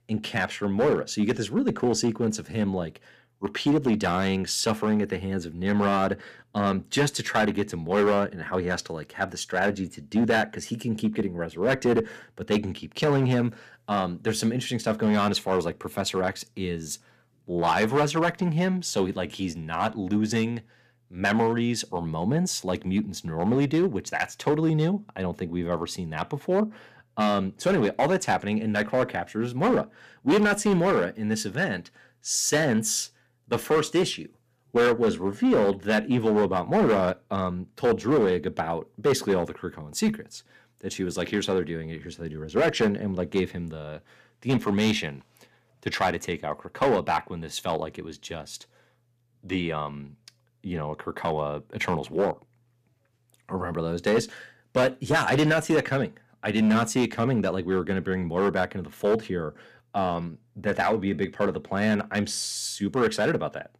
and capture Moira. So you get this really cool sequence of him like repeatedly dying, suffering at the hands of Nimrod, um, just to try to get to Moira and how he has to like have the strategy to do that because he can keep getting resurrected, but they can keep killing him. Um, there's some interesting stuff going on as far as, like, Professor X is live resurrecting him. So, he, like, he's not losing memories or moments like mutants normally do, which that's totally new. I don't think we've ever seen that before. Um, so anyway, all that's happening and Nightcrawler captures Moira. We have not seen Moira in this event since the first issue where it was revealed that evil robot Moira um, told Druig about basically all the Krikohan secrets. That she was like, here's how they're doing it, here's how they do resurrection, and like gave him the the information to try to take out Krakoa back when this felt like it was just the um, you know, a Krakoa Eternals War. I remember those days. But yeah, I did not see that coming. I did not see it coming that like we were gonna bring Moira back into the fold here. Um, that, that would be a big part of the plan. I'm super excited about that.